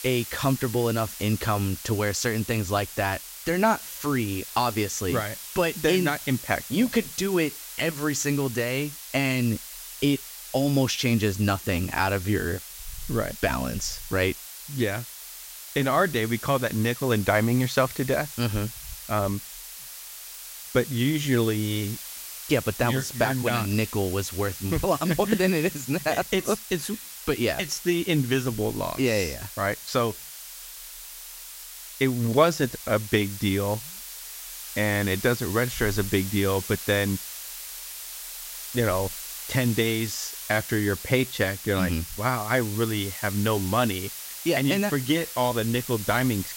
a comfortable enough income to where certain things like that they're not free, obviously, right? But they're in, not impact. You could do it every single day, and it almost changes nothing out of your right balance, right? Yeah. In our day, we call that nickel and diming yourself to death. Uh-huh. Um. But usually, yeah. But that you're, was you're back not. when a nickel was worth a lot more than it is now. It's it's but yeah, it's the invisible loss. Yeah, yeah, yeah. Right. So it wasn't a big deal, and it doesn't register as a big deal. But then, you know, ten days after your paycheck, you're mm-hmm. like, wow, I really have no money. Yeah, and, and you that, forget all the nickel diamond